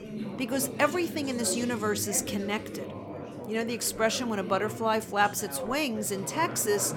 because everything in this universe is connected. You know the expression when a butterfly flaps its wings in Texas,